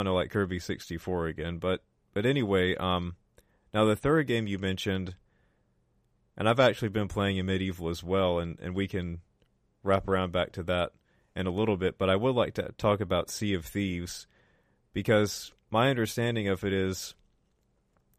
know, like Kirby 64 again, but but anyway. Um, now the third game you mentioned, and I've actually been playing in Medieval as well, and and we can wrap around back to that in a little bit. But I would like to talk about Sea of Thieves because my understanding of it is.